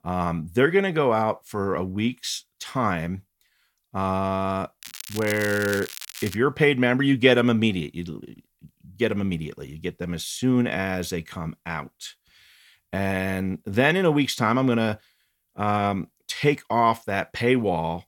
um, they're going to go out for a week's time. Uh, where if you're a paid member, you get them immediate. You get them immediately. You get them as soon as they come out. And then in a week's time, I'm going to take off that paywall